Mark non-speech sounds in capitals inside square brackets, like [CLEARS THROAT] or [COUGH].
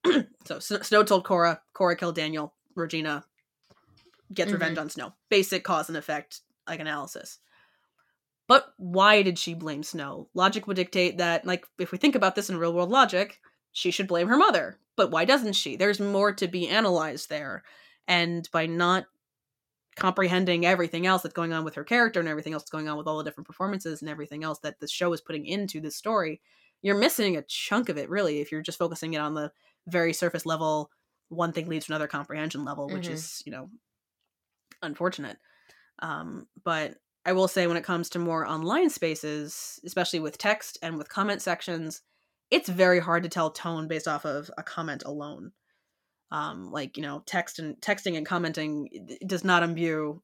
[CLEARS THROAT] so Snow told Cora. Cora killed Daniel regina gets mm-hmm. revenge on snow basic cause and effect like analysis but why did she blame snow logic would dictate that like if we think about this in real world logic she should blame her mother but why doesn't she there's more to be analyzed there and by not comprehending everything else that's going on with her character and everything else that's going on with all the different performances and everything else that the show is putting into this story you're missing a chunk of it really if you're just focusing it on the very surface level one thing leads to another comprehension level, which mm-hmm. is, you know, unfortunate. Um, but I will say when it comes to more online spaces, especially with text and with comment sections, it's very hard to tell tone based off of a comment alone. Um, like, you know, text and texting and commenting does not imbue.